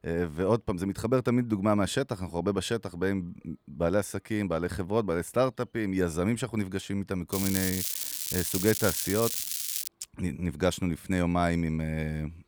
ועוד פעם, זה מתחבר תמיד דוגמה מהשטח, אנחנו הרבה בשטח, בין בעלי עסקים, בעלי חברות, בעלי סטארט-אפים, יזמים שאנחנו נפגשים איתם, מכל מיני סוגי תעשיות. נפגשנו לפני יומיים עם uh,